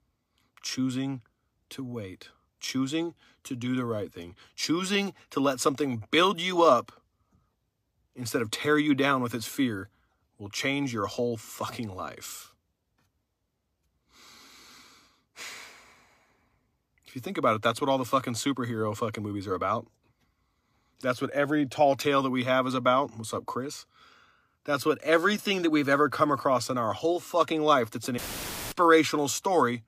Choosing to wait, choosing to do the right thing, choosing to let something build you up instead of tear you down with its fear will change your whole fucking life. if you think about it, that's what all the fucking superhero fucking movies are about. That's what every tall tale that we have is about. What's up, Chris? That's what everything that we've ever come across in our whole fucking life that's an inspirational story